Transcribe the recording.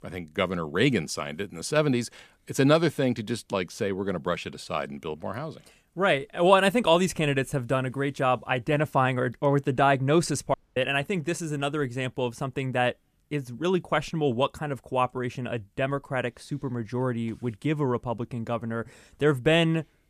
I think Governor Reagan signed it in the 70s. It's another thing to just like say we're going to brush it aside and build more housing. Right. Well, and I think all these candidates have done a great job identifying or, or with the diagnosis part it. And I think this is another example of something that is really questionable what kind of cooperation a Democratic supermajority would give a Republican governor. There have been